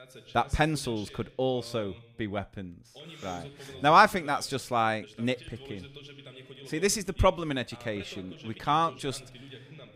that pencils could also be weapons right. Yeah. now i think that's just like nitpicking see this is the problem in education we can't just